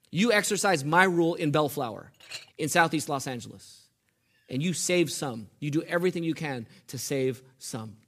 You exercise my rule in Bellflower in southeast Los Angeles. And you save some. You do everything you can to save some.